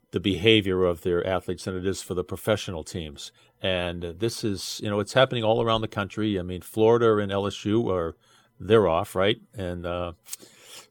the behavior of their athletes than it is for the professional teams. And this is, you know, it's happening all around the country. I mean, Florida and LSU are—they're off, right? And. Uh,